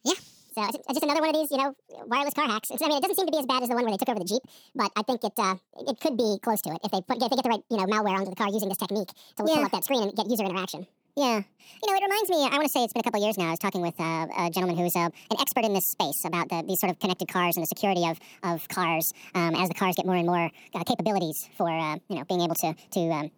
Yeah. So it's just another one of these, you know, wireless car hacks. It's, I mean, it doesn't seem to be as bad as the one where they took over the Jeep, but I think it uh, it could be close to it if they put if they get the right you know malware onto the car using this technique to yeah. pull up that screen and get user interaction. Yeah. You know, it reminds me. I want to say it's been a couple of years now. I was talking with uh, a gentleman who's uh, an expert in this space about the these sort of connected cars and the security of of cars um, as the cars get more and more uh, capabilities for uh, you know being able to to um,